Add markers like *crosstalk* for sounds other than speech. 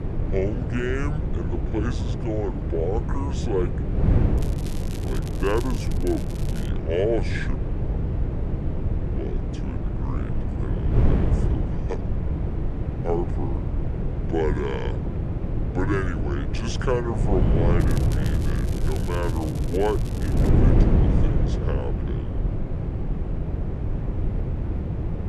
home game and the place is going bonkers like like that is what we all should want well to a degree depending on how you feel about Harper but uh *laughs* but anyway it just kind of reminded me that no matter what individual things happen